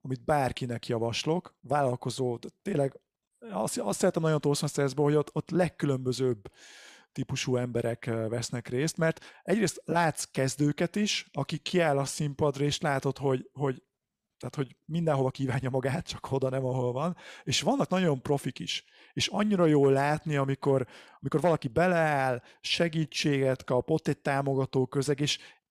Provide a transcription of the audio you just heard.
amit bárkinek javaslok, vállalkozó, tényleg azt, azt szeretem nagyon a hogy ott, ott, legkülönbözőbb típusú emberek vesznek részt, mert egyrészt látsz kezdőket is, aki kiáll a színpadra, és látod, hogy, hogy tehát hogy mindenhova kívánja magát, csak oda nem, ahol van. És vannak nagyon profik is. És annyira jó látni, amikor, amikor valaki beleáll, segítséget kap, ott egy támogató közeg, és